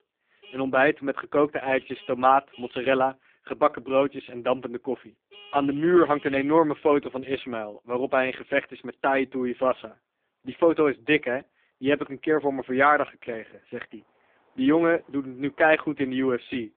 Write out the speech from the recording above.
Een ontbijt met gekookte eitjes, tomaat, mozzarella, gebakken broodjes en dampende koffie. Aan de muur hangt een enorme foto van Ismaël, waarop hij in gevecht is met Tayatou Yivassa. Die foto is dik, hè? Die heb ik een keer voor mijn verjaardag gekregen, zegt hij. De jongen doet het nu keihard goed in de UFC.